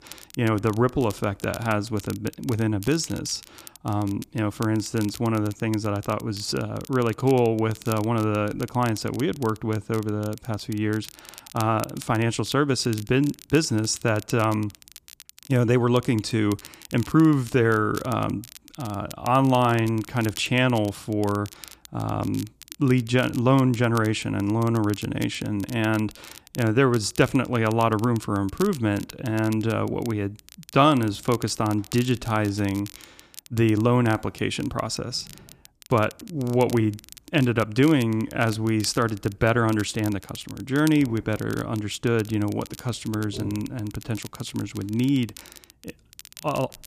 you know the ripple effect that has within a business um, you know, for instance, one of the things that I thought was uh, really cool with uh, one of the the clients that we had worked with over the past few years, uh, financial services bin- business, that um, you know they were looking to improve their um, uh, online kind of channel for um, lead gen- loan generation and loan origination, and you know there was definitely a lot of room for improvement. And uh, what we had done is focused on digitizing. The loan application process, but what we ended up doing as we started to better understand the customer journey, we better understood, you know, what the customers and and potential customers would need